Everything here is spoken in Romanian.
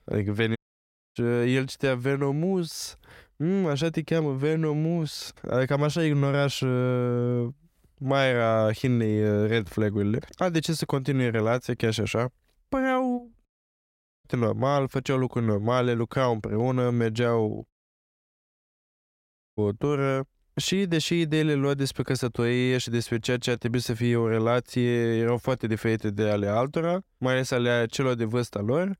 adică veninos. Și el citea venomous, mm, așa te cheamă, venomous. Adică cam așa ignora și uh, mai era Hinei, uh, red flag -urile. A, adică de să continui relația, chiar și așa? Păreau foarte normal, făceau lucruri normale, lucrau împreună, mergeau băutură, și deși ideile lor despre căsătorie și despre ceea ce ar trebui să fie o relație erau foarte diferite de ale altora, mai ales ale celor de vârsta lor,